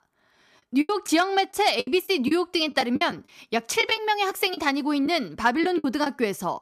뉴욕 지역매체 ABC 뉴욕 등에 따르면 약 700명의 학생이 다니고 있는 바빌론 고등학교에서